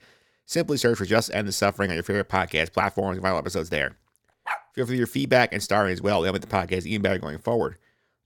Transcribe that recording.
Simply search for Just and the Suffering on your favorite podcast platforms and find episodes there. Feel free to your feedback and star as well We'll help the podcast even better going forward.